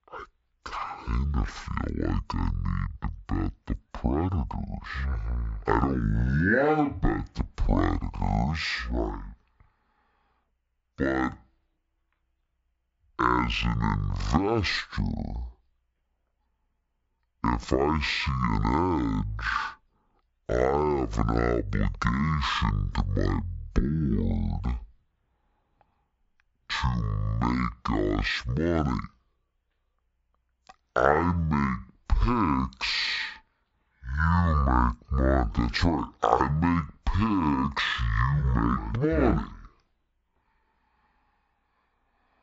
I kind of feel like I need to bet the Predators. Mm-hmm. I don't want to bet the Predators. Right. But as an investor, if I see an edge, I have an obligation to my board to make us money. I make picks. You make money. That's right. I make picks. You, you make, make money. money.